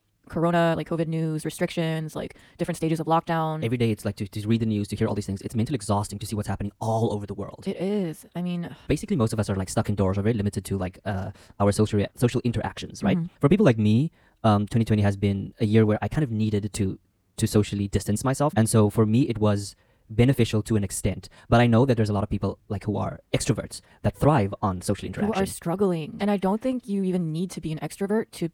corona like covid news restrictions like different stages of lockdown every day it's like to, to read the news to hear all these things it's mentally exhausting to see what's happening all over the world it is i mean basically most of us are like stuck indoors or very limited to like uh, our social rea- social interactions right mm-hmm. for people like me um, 2020 has been a year where i kind of needed to to socially distance myself and so for me it was beneficial to an extent. But I know that there's a lot of people like who are extroverts that thrive on social interaction. Who are struggling. And I don't think you even need to be an extrovert to